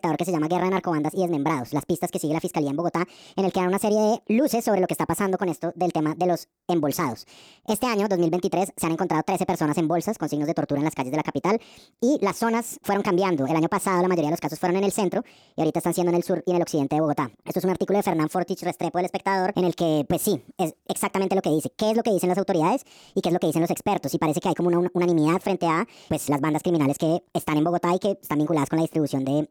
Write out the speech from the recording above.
que se llama Guerra en Narcobandas y Desmembrados, las pistas que sigue la Fiscalía en Bogotá, en el que dan una serie de luces sobre lo que está pasando con esto del tema de los embolsados. Este año, 2023, se han encontrado 13 personas en bolsas con signos de tortura en las calles de la capital y las zonas fueron cambiando. El año pasado la mayoría de los casos fueron en el centro y ahorita están siendo en el sur y en el occidente de Bogotá. Esto es un artículo de Fernán Fortich, Restrepo del Espectador, en el que, pues sí, es exactamente lo que dice, qué es lo que dicen las autoridades y qué es lo que dicen los expertos y parece que hay como una unanimidad una frente a pues las bandas criminales que están en Bogotá y que están vinculadas con la distribución de,